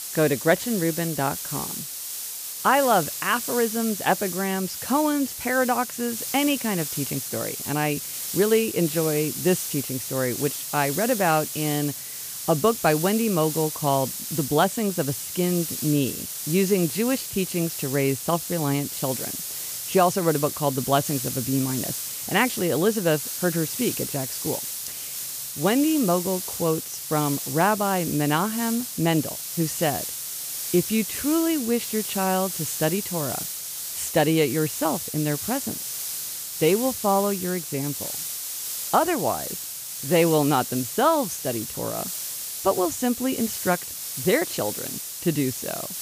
go to gretchenrubin.com. I love aphorisms, epigrams, coens, paradoxes, any kind of teaching story, and I really enjoy this teaching story, which I read about in. A book by Wendy Mogul called The Blessings of a Skinned Knee, Using Jewish Teachings to Raise Self-Reliant Children. She also wrote a book called The Blessings of a B-. And actually, Elizabeth heard her speak at Jack's school. Wendy Mogul quotes from Rabbi Menahem Mendel, who said, If you truly wish your child to study Torah, study it yourself in their presence. They will follow your example. Otherwise, they will not themselves study Torah. But will simply instruct their children to do so.